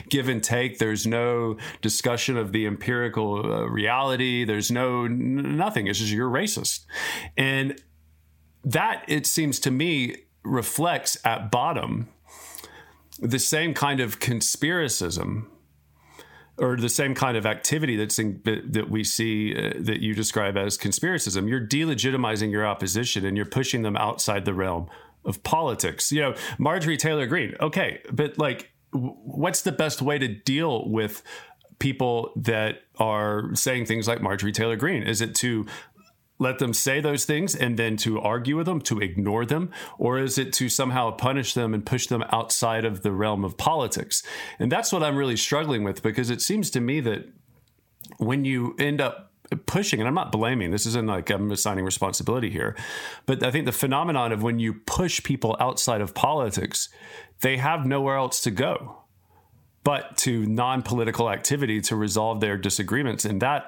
give and take. There's no discussion of the empirical uh, reality. There's no, n- nothing. It's just you're racist. And that, it seems to me, reflects at bottom the same kind of conspiracism or the same kind of activity that's in, that we see uh, that you describe as conspiracism you're delegitimizing your opposition and you're pushing them outside the realm of politics you know marjorie taylor green okay but like what's the best way to deal with people that are saying things like marjorie taylor green is it to let them say those things and then to argue with them, to ignore them? Or is it to somehow punish them and push them outside of the realm of politics? And that's what I'm really struggling with because it seems to me that when you end up pushing, and I'm not blaming, this isn't like I'm assigning responsibility here, but I think the phenomenon of when you push people outside of politics, they have nowhere else to go but to non political activity to resolve their disagreements. And that